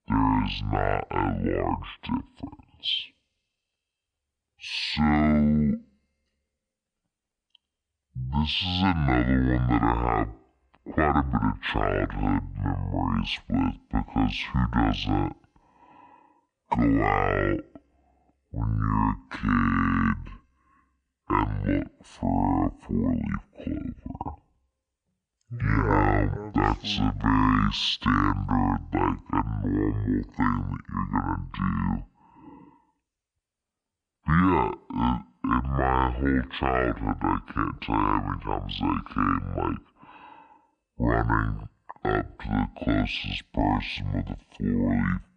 there is not a large difference. So, this is another one that I have quite a bit of childhood memories with because who doesn't go out when you're a kid and look for a four-leaf clover yeah, you know absolutely. that's a very standard like a normal thing that you're gonna do but yeah in my whole childhood i can't tell you how many times i came like running up to the closest person with a four-leaf